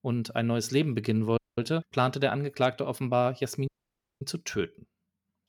und ein neues Leben beginnen wollte, plante der Angeklagte offenbar, Jasmin zu töten.